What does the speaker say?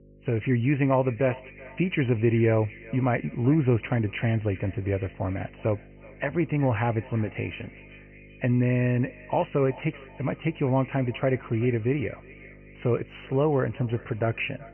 So if you're using all the best, features of video, you might lose those trying to translate them to the other format. So everything will have its limitations. And then also it takes, it might take you a long time to try to create a video. So it's slower in terms of production.